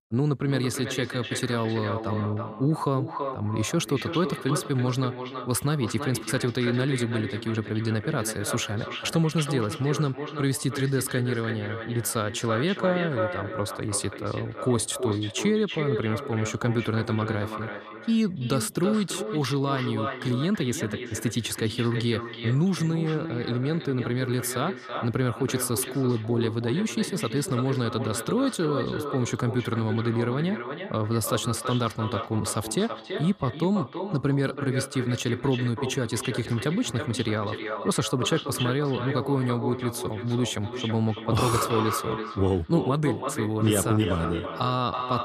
Ну, например, если человек потерял там, ухо там, или еще что-то, то это, в принципе, можно восстановить. И, в принципе, кстати, вот и на людях были такие уже проведены операции с ушами. Что можно сделать? Можно провести 3D-сканирование лица человека или там просто, если это кость, то и черепа, например, с помощью компьютерной томографии. И достроить по желанию клиента, если это эстетическая хирургия, нужные элементы, например, лица. Например, хочется скулы более выдающиеся, соответственно, можно это достроить с помощью компьютерного моделирования в достаточно стандартном таком софте, и потом Например, провести вначале пробную печать из каких-нибудь обычных материалов, просто чтобы человек посмотрел, ну какое у него будет лицо в будущем, чтобы он мог потрогать Ох, свое лицо. Оу. Ну, модель своего лица. Я понимаю, да. А